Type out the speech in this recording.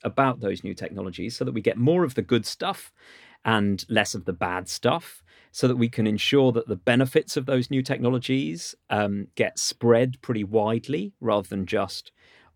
about those new technologies so that we get more of the good stuff and less of the bad stuff so that we can ensure that the benefits of those new technologies um, get spread pretty widely rather than just